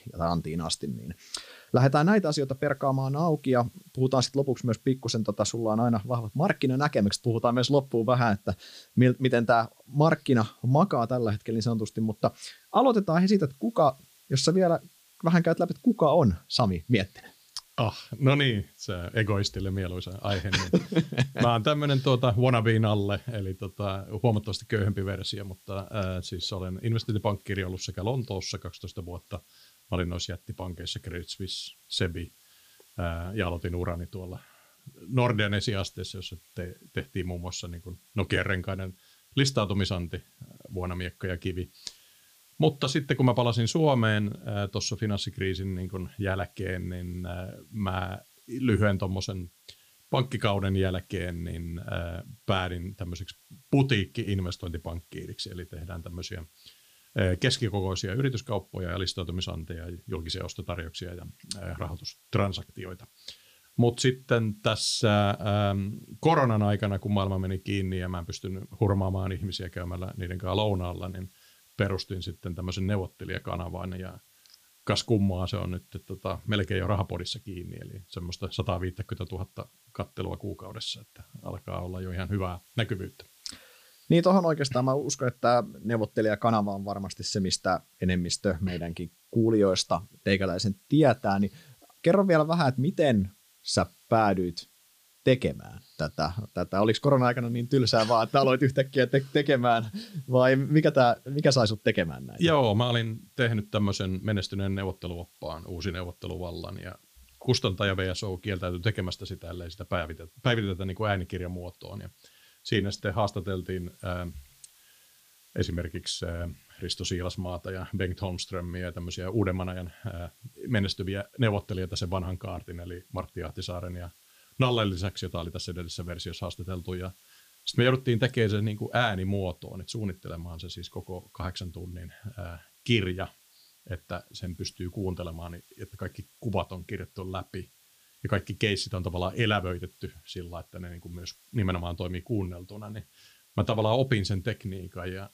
ja antiin asti. Niin. Lähdetään näitä asioita perkaamaan auki ja puhutaan sitten lopuksi myös pikkusen, tota, sulla on aina vahvat markkinanäkemykset, puhutaan myös loppuun vähän, että miet, miten tämä markkina makaa tällä hetkellä niin sanotusti, mutta aloitetaan he siitä, että kuka, jos sä vielä vähän käyt läpi, että kuka on Sami miettinyt? Ah, oh, no niin, se egoistille mieluisa aihe. Niin. Mä oon tämmönen tuota, wannabe alle, eli tuota, huomattavasti köyhempi versio, mutta ää, siis olen investointipankkikirja ollut sekä Lontoossa 12 vuotta. Mä olin noissa Credit Swiss, SEBI ää, ja aloitin urani tuolla Nordian esiasteessa, jossa te, tehtiin muun muassa niin Nokia-renkainen listautumisanti, vuonamiekko ja kivi. Mutta sitten kun mä palasin Suomeen tuossa finanssikriisin niin kun jälkeen, niin mä lyhyen tuommoisen pankkikauden jälkeen niin päädin tämmöiseksi putiikki investointipankkiiriksi Eli tehdään tämmöisiä keskikokoisia yrityskauppoja ja listoitumisanteja ja julkisia ostotarjouksia ja rahoitustransaktioita. Mutta sitten tässä koronan aikana, kun maailma meni kiinni ja mä en hurmaamaan ihmisiä käymällä niiden kanssa lounaalla, niin perustin sitten tämmöisen neuvottelijakanavan, ja kas kummaa, se on nyt että tota, melkein jo rahapodissa kiinni, eli semmoista 150 000 kattelua kuukaudessa, että alkaa olla jo ihan hyvää näkyvyyttä. Niin, tuohon oikeastaan mä uskon, että tämä neuvottelijakanava on varmasti se, mistä enemmistö meidänkin kuulijoista teikäläisen tietää, niin kerro vielä vähän, että miten sä päädyit tekemään tätä? tätä? Oliko korona-aikana niin tylsää vaan, että aloit yhtäkkiä te- tekemään, vai mikä, tää, mikä sai tekemään näin? Joo, mä olin tehnyt tämmöisen menestyneen neuvotteluoppaan, uusi neuvotteluvallan, ja kustantaja VSO kieltäytyi tekemästä sitä, ellei sitä päivitetä, päivitetä niin kuin äänikirjamuotoon. Ja siinä sitten haastateltiin äh, esimerkiksi äh, Risto Siilasmaata ja Bengt Holmströmiä ja tämmöisiä uudemman ajan äh, menestyviä neuvottelijoita sen vanhan kaartin, eli Martti Ahtisaaren ja Nallen lisäksi, jota oli tässä edellisessä versiossa haastateltu. Sitten me jouduttiin tekemään sen niin äänimuotoon, että suunnittelemaan se siis koko kahdeksan tunnin äh, kirja, että sen pystyy kuuntelemaan, niin, että kaikki kuvat on kirjattu läpi ja kaikki keissit on tavallaan elävöitetty sillä, että ne niin kuin myös nimenomaan toimii kuunneltuna. Niin mä tavallaan opin sen tekniikan ja